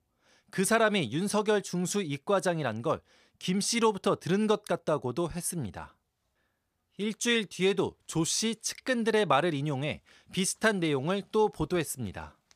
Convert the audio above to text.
그 사람이 윤석열 중수 이과장이란 걸김 씨로부터 들은 것 같다고도 했습니다. 일주일 뒤에도 조씨 측근들의 말을 인용해 비슷한 내용을 또 보도했습니다.